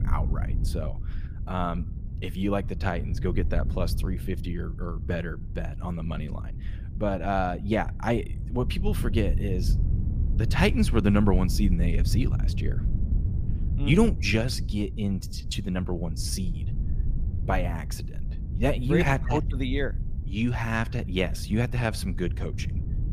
outright. So, um, if you like the Titans, go get that plus 350 or, or better bet on the money line. But uh, yeah, I what people forget is the Titans were the number one seed in the AFC last year. Mm-hmm. You don't just get into to the number one seed by accident. That you very have coach to coach of the year. You have to, yes, you have to have some good coaching.